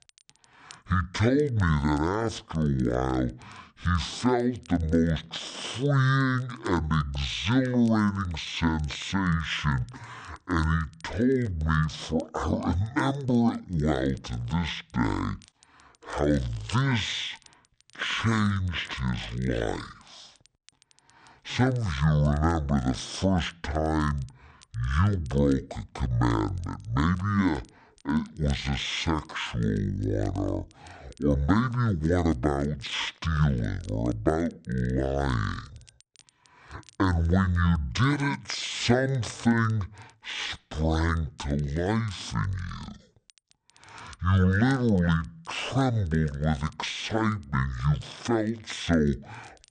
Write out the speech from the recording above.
he told me that after a while he felt the most freeing and exhilarating sensation. And he told me, for I remember it well to this day, how this changed his life. Some of you remember the first time you broke a commandment. Maybe a, it was a sexual one, or, or maybe one about stealing, or about lying. And when you did it, something sprang to life in you. You literally trembled with excitement. You felt so